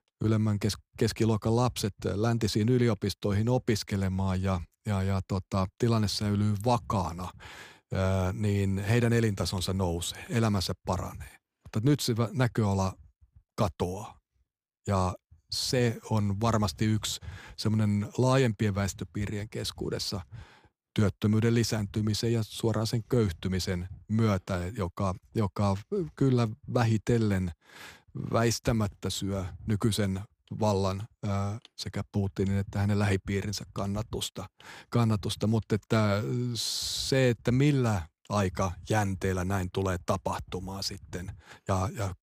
ylemmän kes- keskiluokan lapset läntisiin yliopistoihin opiskelemaan ja, ja, ja tota, tilanne säilyy vakaana, niin heidän elintasonsa nousee, elämässä paranee. Mutta nyt se näköala katoaa. Ja se on varmasti yksi semmoinen laajempien väestöpiirien keskuudessa työttömyyden lisääntymisen ja suoraan sen köyhtymisen myötä, joka, joka kyllä vähitellen väistämättä syö nykyisen vallan sekä Putinin että hänen lähipiirinsä kannatusta. kannatusta. Mutta että se, että millä aika jänteellä näin tulee tapahtumaan sitten ja, ja,